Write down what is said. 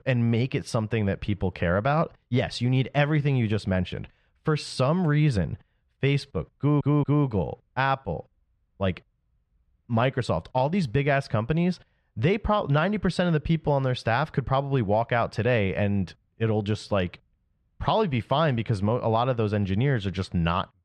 and make it something that people care about yes you need everything you just mentioned for some reason facebook google apple like microsoft all these big ass companies they probably 90% of the people on their staff could probably walk out today and it'll just like probably be fine because mo- a lot of those engineers are just not